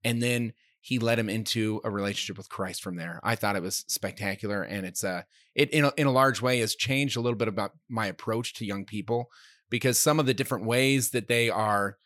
And then he led him into a relationship with Christ. From there, I thought it was spectacular, and it's uh, it in a, in a large way has changed a little bit about my approach to young people because some of the different ways that they are